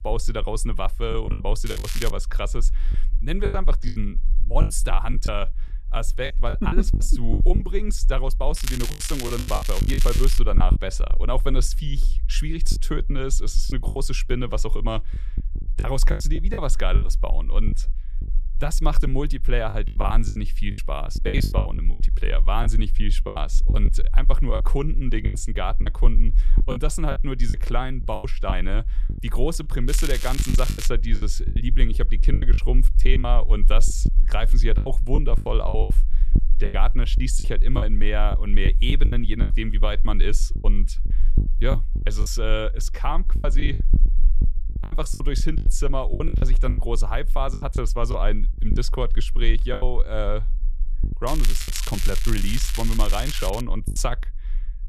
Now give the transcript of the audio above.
baust dir daraus eine Waffe oder baust dir daraus wieder was Krasses. Nennen wir es einfach diesen monster hunter Aspekt, weil alles, was du umbringst, daraus baust du dir eine Rüstung oder eine Waffe. Auf jeden Fall wirst du danach besser. Und auch wenn das Viech schwierig zu töten ist, ist es ist eine große Spinne, was auch immer, daraus kannst du dir wieder was geileres bauen und das macht im Multiplayer halt wahnsinnig viel Spaß. Base im Multiplayer, wahnsinnig viel Spaß und einfach nur erkunden, den ganzen Garten erkunden und das sind halt nur diese kleinen Bausteine. Die große Prämisse der ganzen Sache ist halt dieses Liebling, ich habe die Kinder geschrumpft Thema und das greifen sie halt auch wundervoll auf. Der Gartner schließt sich halt immer in mehr und mehr Ebenen, je nachdem wie weit man ist und ja, es ist äh, es kam quasi Einfach so durchs Hinterzimmer, ohne dass ich dann eine große hype hatte. Das war so ein im Discord-Gespräch: Yo, äh, Grounded ist jetzt komplett released. Wollen wir mal reinschauen? Und zack,